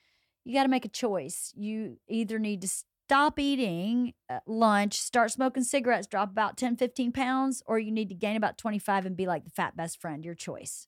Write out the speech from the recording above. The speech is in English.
You got to make a choice. You either need to stop eating at lunch, start smoking cigarettes, drop about 10, 15 pounds, or you need to gain about 25 and be like the fat best friend, your choice.